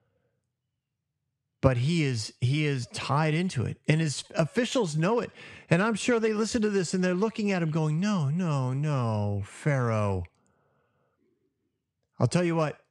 But he is he is tied into it. And his officials know it. And I'm sure they listen to this and they're looking at him, going, No, no, no, Pharaoh. I'll tell you what,